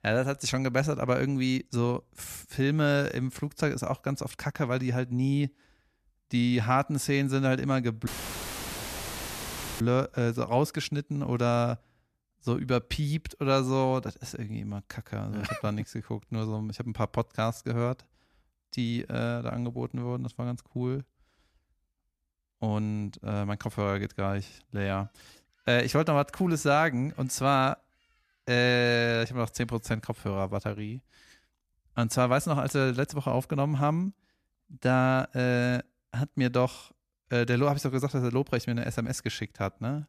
Ja, das hat sich schon gebessert, aber irgendwie so Filme im Flugzeug ist auch ganz oft kacke, weil die halt nie die harten Szenen sind halt immer geblö- äh, so rausgeschnitten oder so überpiept oder so. Das ist irgendwie immer Kacke. Also ich habe da nichts geguckt. Nur so, ich habe ein paar Podcasts gehört, die äh, da angeboten wurden. Das war ganz cool. Und äh, mein Kopfhörer geht gleich Leer. Äh, ich wollte noch was Cooles sagen. Und zwar, äh, ich habe noch 10% Kopfhörer-Batterie. Und zwar weißt du noch, als wir letzte Woche aufgenommen haben, da äh, hat mir doch. Habe ich doch so gesagt, dass er Lobrecht mir eine SMS geschickt hat, ne?